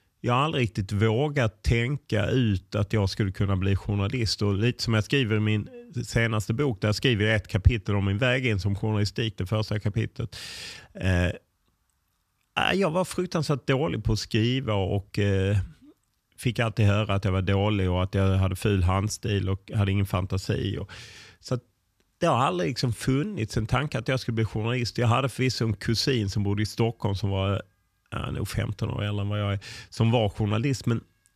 jag har aldrig riktigt vågat tänka ut att jag skulle kunna bli journalist. Och lite som jag skriver i min senaste bok. Där jag skriver ett kapitel om min väg in som journalistik. Det första kapitlet. Uh, jag var fruktansvärt dålig på att skriva. och uh, Fick alltid höra att jag var dålig och att jag hade ful handstil och hade ingen fantasi. så att Det har aldrig liksom funnits en tanke att jag skulle bli journalist. Jag hade förvisso en kusin som bodde i Stockholm som var 15 år eller vad jag är. Som var journalist. Men